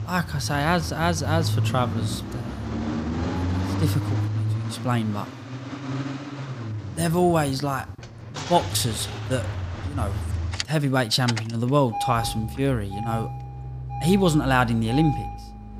like I say, as, as, as for travellers, it's difficult for me to explain, but they've always like the boxers that you know, heavyweight champion of the world, Tyson Fury. You know, he wasn't allowed in the Olympics.